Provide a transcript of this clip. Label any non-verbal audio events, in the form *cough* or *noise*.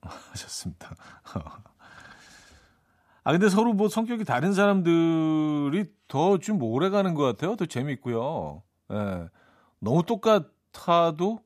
하셨습니다. *웃음* 아 근데 서로 뭐 성격이 다른 사람들이 더좀 오래 가는 것 같아요. 더 재미있고요. 네. 너무 똑같아도